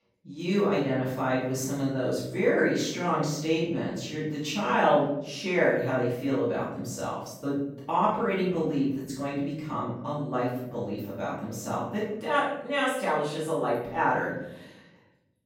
you identified with some of those very strong statements You're, the child shared how they feel about themselves the operating belief that's going to become a life belief about themselves that d- now establishes a life pattern